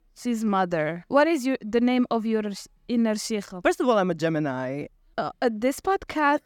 she's mother what is your the name of your inner sheikh first of all i'm a gemini uh, this podcast